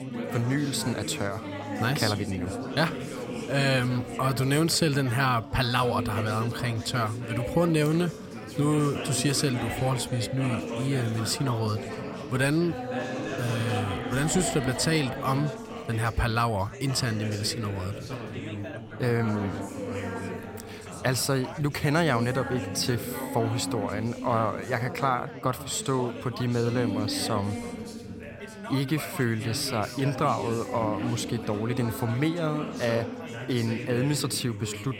fornyelsen af tør, nice. kalder vi den nu. Ja, Um, og du nævnte selv den her palaver, der har været omkring tør. Vil du prøve at nævne, nu du siger selv, du er forholdsvis ny i uh, Medicinerådet, hvordan, uh, hvordan synes du, der bliver talt om den her palaver internt i Medicinerådet? Um, altså, nu kender jeg jo netop ikke til forhistorien, og jeg kan klart godt forstå på de medlemmer, som ikke følte sig inddraget og måske dårligt informeret af en administrativ